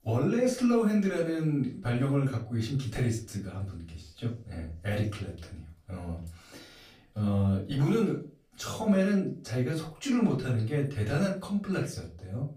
원래 슬로우 핸드라는 발명을 갖고 계신 기타리스트가 한분 계시죠. 예. 에릭 클래튼이요. 네. 어. 어, 이분은 처음에는 자기가 속주를 못하는 게 대단한 컴플렉스였대요.